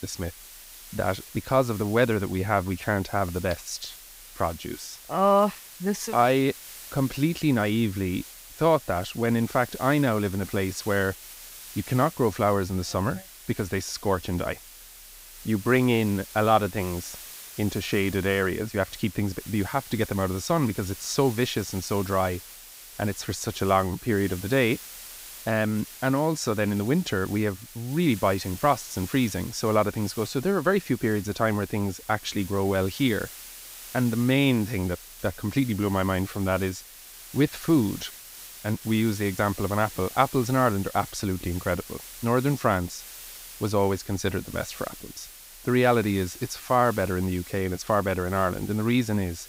this myth, that because of the weather that we have, we can't have the best produce. Oh, uh, I completely naively thought that when, in fact, I now live in a place where you cannot grow flowers in the okay. summer because they scorch and die. You bring in a lot of things into shaded areas. You have to keep things. You have to get them out of the sun because it's so vicious and so dry. And it's for such a long period of the day. Um, and also then in the winter, we have really biting frosts and freezing, so a lot of things go. So there are very few periods of time where things actually grow well here. And the main thing that that completely blew my mind from that is with food, and we use the example of an apple, apples in Ireland are absolutely incredible. Northern France was always considered the best for apples. The reality is it's far better in the UK. and it's far better in Ireland. And the reason is